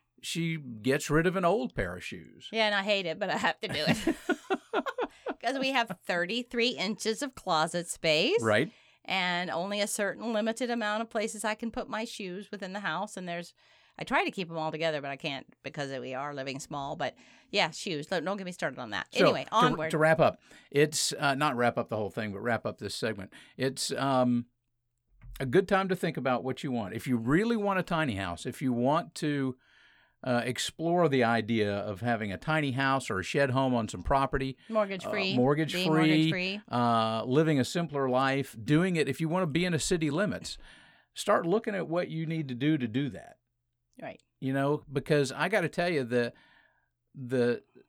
she gets rid of an old pair of shoes. Yeah, and I hate it, but I have to do it because we have 33 inches of closet space, right? And only a certain limited amount of places I can put my shoes within the house, and there's. I try to keep them all together, but I can't because we are living small. But yeah, shoes. Don't get me started on that. So, anyway, onward to, to wrap up. It's uh, not wrap up the whole thing, but wrap up this segment. It's um, a good time to think about what you want. If you really want a tiny house, if you want to uh, explore the idea of having a tiny house or a shed home on some property, mortgage uh, free, mortgage free, uh, living a simpler life, doing it. If you want to be in a city limits, start looking at what you need to do to do that. Right, you know, because I got to tell you that the